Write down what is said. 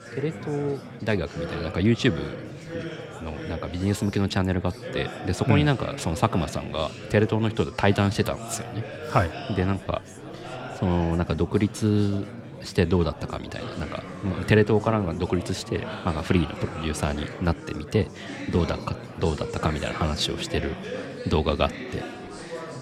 テレ東大学みたいな,なんか YouTube のなんかビジネス向けのチャンネルがあってでそこになんかその佐久間さんがテレ東の人と対談してたんですよね、うんはい。で、独立してどうだったかみたいな,なんかまあテレ東から独立してフリーのプロデューサーになってみてどう,だかどうだったかみたいな話をしてる動画があって